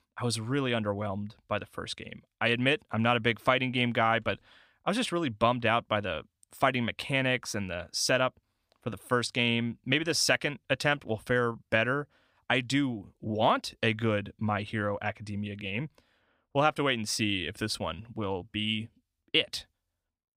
I was really underwhelmed by the first game. I admit I'm not a big fighting game guy, but I was just really bummed out by the fighting mechanics and the setup for the first game. Maybe the second attempt will fare better. I do want a good My Hero Academia game. We'll have to wait and see if this one will be it